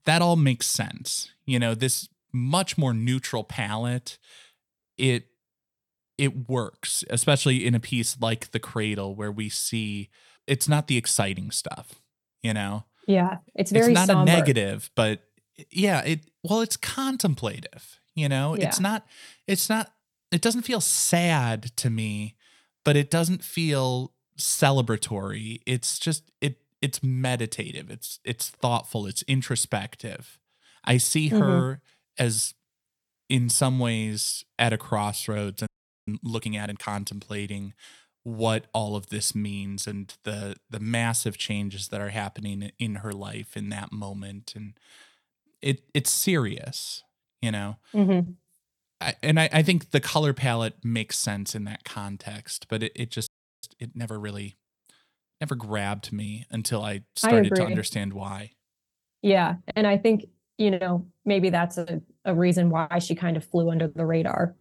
that all makes sense you know this much more neutral palette it it works especially in a piece like the cradle where we see it's not the exciting stuff you know yeah it's very it's not somber. a negative but yeah it well it's contemplative you know yeah. it's not it's not it doesn't feel sad to me but it doesn't feel celebratory it's just it it's meditative it's it's thoughtful it's introspective i see her mm-hmm as in some ways at a crossroads and looking at and contemplating what all of this means and the the massive changes that are happening in her life in that moment and it it's serious you know mm-hmm. I, and I, I think the color palette makes sense in that context but it it just it never really never grabbed me until i started I to understand why yeah and i think you know, maybe that's a, a reason why she kind of flew under the radar